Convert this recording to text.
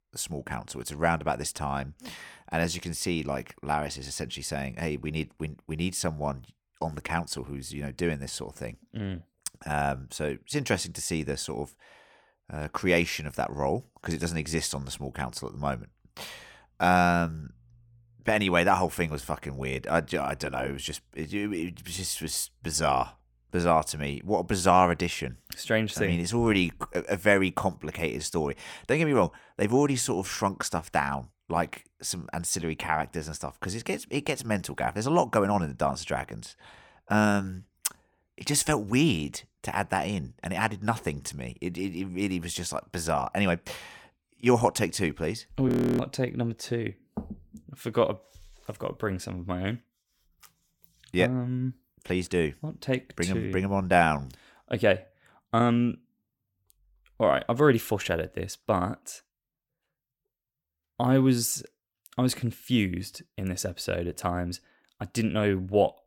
the small council. It's around about this time. And as you can see, like, Laris is essentially saying, hey, we need, we, we need someone on the council who's, you know, doing this sort of thing. Mm. Um, so it's interesting to see the sort of uh, creation of that role because it doesn't exist on the small council at the moment. Um, but anyway, that whole thing was fucking weird. I, I don't know. It was just it, it just was bizarre bizarre to me what a bizarre addition strange thing i mean it's already a, a very complicated story don't get me wrong they've already sort of shrunk stuff down like some ancillary characters and stuff because it gets it gets mental gap there's a lot going on in the dance of dragons um it just felt weird to add that in and it added nothing to me it it, it really was just like bizarre anyway your hot take two please oh hot take number two i forgot to, i've got to bring some of my own. yeah um please do One take bring two. them bring them on down okay um, all right I've already foreshadowed this, but i was I was confused in this episode at times I didn't know what